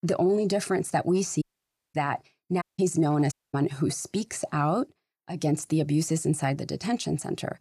The only difference that we see that now he's known as someone who speaks out against the abuses inside the detention center.